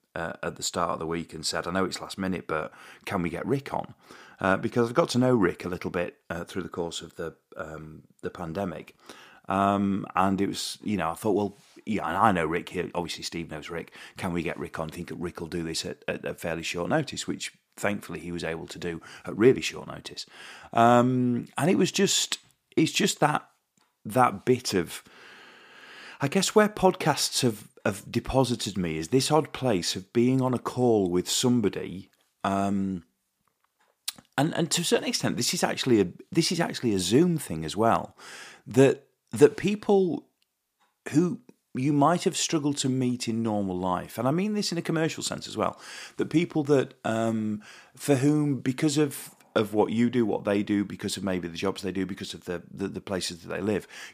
at the start of the week and said, "I know it's last minute, but can we get Rick on?" Uh, because I've got to know Rick a little bit uh, through the course of the um, the pandemic. Um, and it was, you know, I thought, well, yeah, and I know Rick here, obviously Steve knows Rick. Can we get Rick on? I think that Rick will do this at a fairly short notice, which thankfully he was able to do at really short notice. Um and it was just it's just that that bit of I guess where podcasts have, have deposited me is this odd place of being on a call with somebody, um and and to a certain extent this is actually a this is actually a Zoom thing as well that that people who you might have struggled to meet in normal life, and I mean this in a commercial sense as well, that people that um, for whom because of, of what you do, what they do, because of maybe the jobs they do, because of the, the the places that they live,